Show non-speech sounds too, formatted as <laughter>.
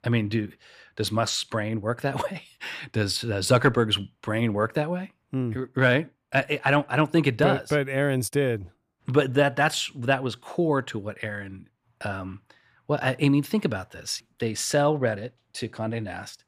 I mean, do does Musk's brain work that way? <laughs> does uh, Zuckerberg's brain work that way? Hmm. Right? I, I don't. I don't think it does. But, but Aaron's did. But that that's that was core to what Aaron. um Well, I, I mean, think about this. They sell Reddit to Condé Nast.